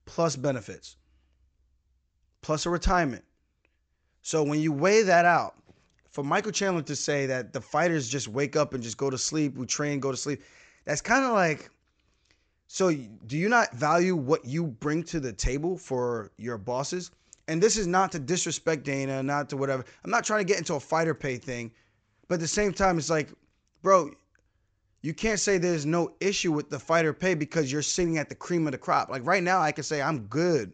plus benefits plus a retirement. So when you weigh that out. For Michael Chandler to say that the fighters just wake up and just go to sleep, we train, go to sleep, that's kinda like, so do you not value what you bring to the table for your bosses? And this is not to disrespect Dana, not to whatever. I'm not trying to get into a fighter pay thing. But at the same time, it's like, bro, you can't say there's no issue with the fighter pay because you're sitting at the cream of the crop. Like right now, I can say I'm good.